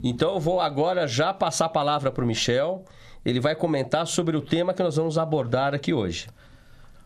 Então, eu vou agora já passar a palavra para o Michel. Ele vai comentar sobre o tema que nós vamos abordar aqui hoje.